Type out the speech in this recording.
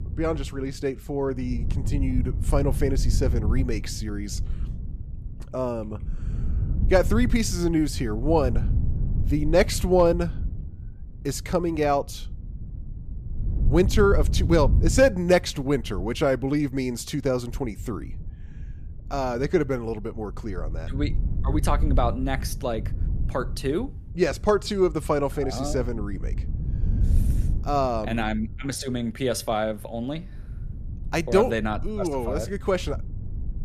beyond just release date for the continued final fantasy 7 remake series um got three pieces of news here one the next one is coming out Winter of two well, it said next winter, which I believe means 2023. Uh They could have been a little bit more clear on that. are we, are we talking about next, like part two? Yes, part two of the Final Fantasy uh, VII remake. Um, and I'm I'm assuming PS5 only. I or don't. Oh, that's a good question.